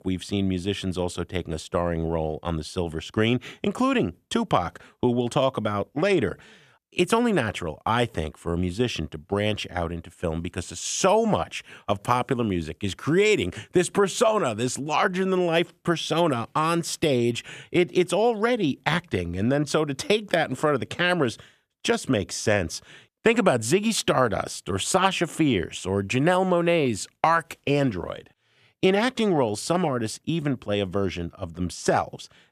we've seen musicians also taking a starring role on the silver screen including Tupac who we'll talk about later it's only natural, I think, for a musician to branch out into film because so much of popular music is creating this persona, this larger than life persona on stage. It, it's already acting. And then so to take that in front of the cameras just makes sense. Think about Ziggy Stardust or Sasha Fierce or Janelle Monet's Arc Android. In acting roles, some artists even play a version of themselves.